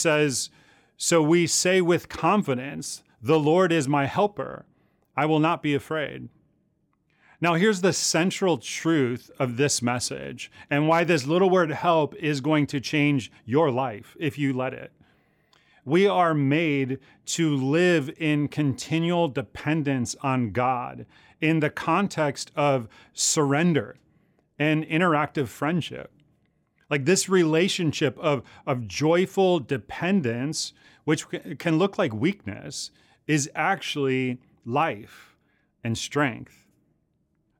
says, So we say with confidence, The Lord is my helper, I will not be afraid. Now, here's the central truth of this message and why this little word help is going to change your life if you let it. We are made to live in continual dependence on God in the context of surrender and interactive friendship. Like this relationship of, of joyful dependence, which can look like weakness, is actually life and strength.